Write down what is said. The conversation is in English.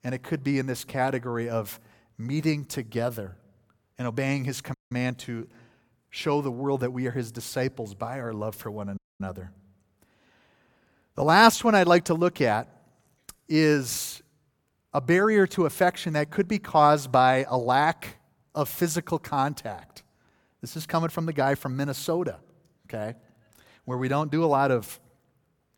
And it could be in this category of meeting together and obeying His command to. Show the world that we are his disciples by our love for one another. The last one I'd like to look at is a barrier to affection that could be caused by a lack of physical contact. This is coming from the guy from Minnesota, okay, where we don't do a lot of